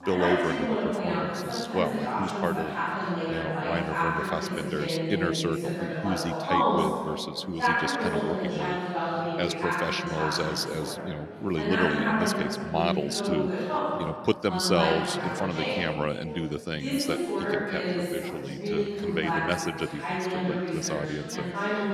over into the performances as well. Like who's part of, you know, Rainer Werner Fassbinder's inner circle? Who who is he tight with versus who is he just kind of working with as professionals? As as you know, really, literally in this case, models to you know put themselves in front of the camera and do the things that he can capture visually to convey the message that he wants to relate to his audience and